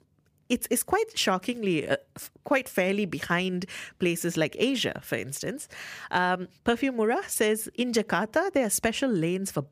it is quite shockingly uh, quite fairly behind places like Asia, for instance. Um, Perfume Murah says in Jakarta there are special lanes for